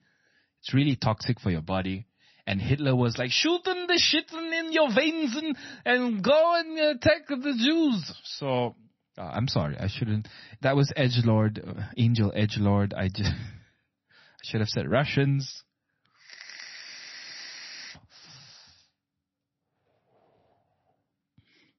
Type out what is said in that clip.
it's really toxic for your body and hitler was like shooting the shit in your veins and, and go and attack the jews so uh, i'm sorry i shouldn't that was edgelord angel edgelord i just i should have said russians